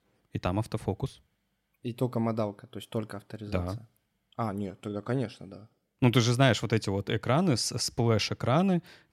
и там автофокус. И только модалка, то есть только авторизация? Да. А, нет, тогда, конечно, да. Ну, ты же знаешь вот эти вот экраны, сплэш-экраны,